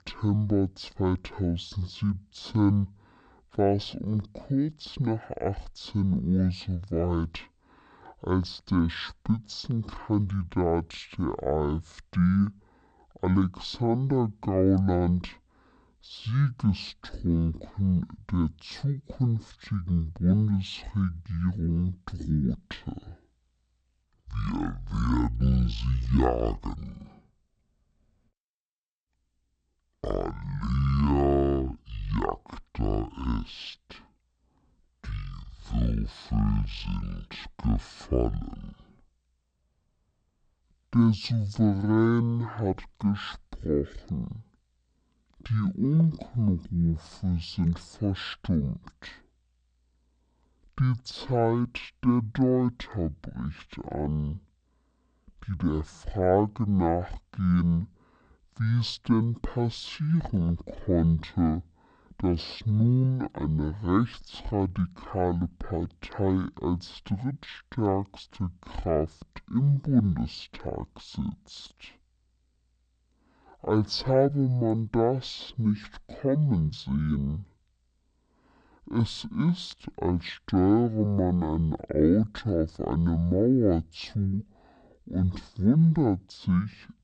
2017 war es um kurz nach 18 Uhr soweit, als der Spitzenkandidat der AfD, Alexander Gauland, siegestrunken der zukünftigen Bundesregierung drohte. Wir werden sie jagen. Alea jagda est. Die Würfel sind gefallen. Der Souverän hat gesprochen. Die Unkenrufe sind verstummt. Die Zeit der Deuter bricht an, die der Frage nachgehen, wie es denn passieren konnte, dass nun eine rechtsradikale Partei als drittstärkste Kraft im Bundestag sitzt. Als habe man das nicht kommen sehen. Es ist, als steuere man ein Auto auf eine Mauer zu und wundert sich,